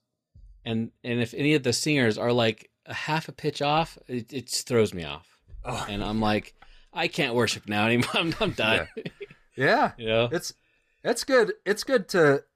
And and if any of the singers are like a half a pitch off, it it throws me off. Oh. And I'm like, I can't worship now anymore. I'm, I'm done. Yeah. Yeah, yeah, you know? it's it's good. It's good to